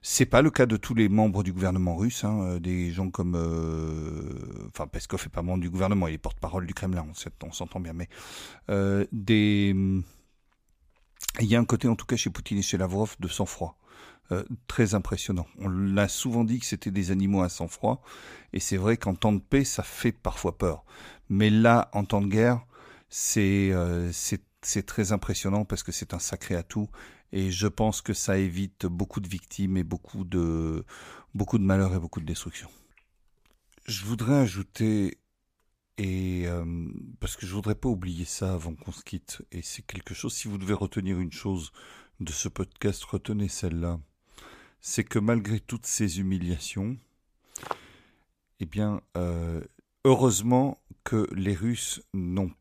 C'est pas le cas de tous les membres du gouvernement russe, hein, des gens comme. Enfin, euh, Peskov n'est pas membre du gouvernement, il est porte-parole du Kremlin, on, sait, on s'entend bien. Mais. Euh, des... Il y a un côté, en tout cas chez Poutine et chez Lavrov, de sang-froid. Euh, très impressionnant. On l'a souvent dit que c'était des animaux à sang-froid. Et c'est vrai qu'en temps de paix, ça fait parfois peur. Mais là, en temps de guerre, c'est, euh, c'est, c'est très impressionnant parce que c'est un sacré atout. Et je pense que ça évite beaucoup de victimes et beaucoup de beaucoup de malheurs et beaucoup de destruction. Je voudrais ajouter et euh, parce que je voudrais pas oublier ça avant qu'on se quitte et c'est quelque chose. Si vous devez retenir une chose de ce podcast, retenez celle-là. C'est que malgré toutes ces humiliations, eh bien euh, heureusement que les Russes n'ont